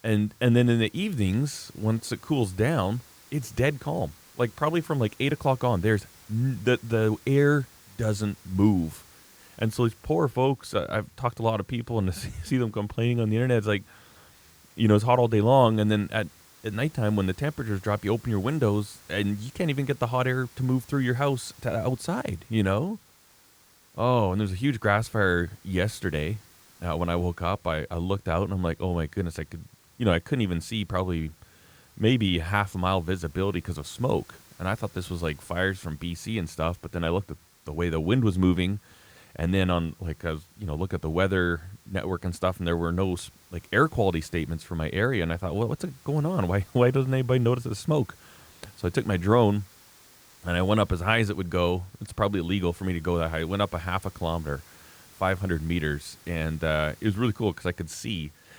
and, and then in the evenings, once it cools down, it's dead calm. Like probably from like eight o'clock on, there's n- the the air doesn't move, and so these poor folks. I've talked to a lot of people, and to see them complaining on the internet. It's like, you know, it's hot all day long, and then at, at nighttime when the temperatures drop, you open your windows, and you can't even get the hot air to move through your house to outside. You know, oh, and there's a huge grass fire yesterday. Uh, when I woke up, I, I looked out, and I'm like, oh my goodness, I could. You know, I couldn't even see probably maybe half a mile visibility because of smoke. And I thought this was like fires from BC and stuff. But then I looked at the way the wind was moving, and then on like I was, you know, look at the weather network and stuff, and there were no like air quality statements for my area. And I thought, well, what's going on? Why why doesn't anybody notice the smoke? So I took my drone, and I went up as high as it would go. It's probably illegal for me to go that high. I went up a half a kilometer. 500 meters and uh, it was really cool because I could see